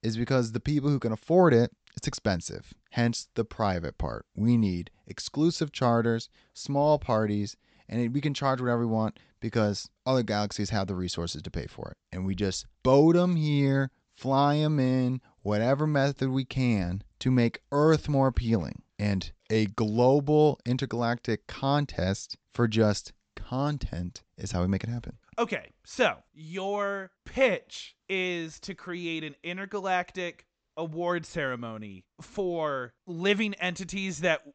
is because the people who can afford it, it's expensive. Hence the private part. We need exclusive charters, small parties, and we can charge whatever we want because other galaxies have the resources to pay for it. And we just boat them here, fly them in, whatever method we can to make Earth more appealing. And a global intergalactic contest for just content is how we make it happen. Okay, so your pitch is to create an intergalactic award ceremony for living entities that